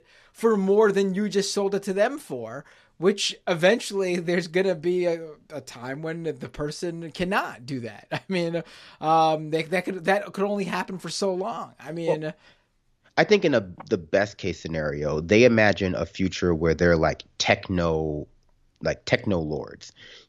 for more than you just sold it to them for which eventually there's going to be a, a time when the person cannot do that i mean um that that could that could only happen for so long i mean well, i think in a the best case scenario they imagine a future where they're like techno like techno lords